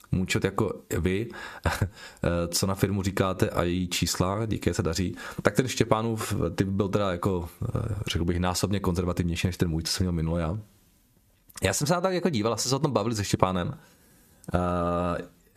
můčot jako vy, co na firmu říkáte a její čísla, díky, je, se daří. Tak ten Štěpánův typ byl teda jako, řekl bych, násobně konzervativnější než ten můj, co jsem měl minulý já. já. jsem se na to tak jako díval, a se o tom bavili se Štěpánem, Uh,